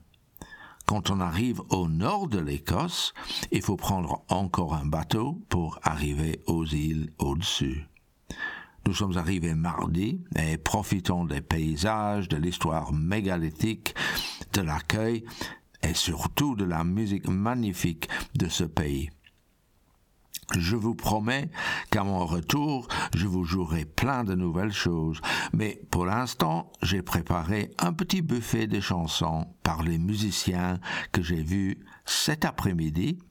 Quand on arrive au nord de l'Écosse, il faut prendre encore un bateau pour arriver aux îles au-dessus. Nous sommes arrivés mardi et profitons des paysages, de l'histoire mégalithique, de l'accueil et surtout de la musique magnifique de ce pays je vous promets qu'à mon retour je vous jouerai plein de nouvelles choses mais pour l'instant j'ai préparé un petit buffet de chansons par les musiciens que j'ai vus cet après-midi